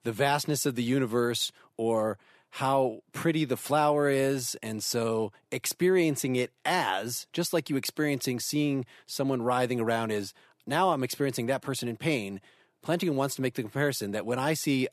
the vastness of the universe or how pretty the flower is, and so experiencing it as, just like you experiencing seeing someone writhing around is now I'm experiencing that person in pain, Planting wants to make the comparison that when I see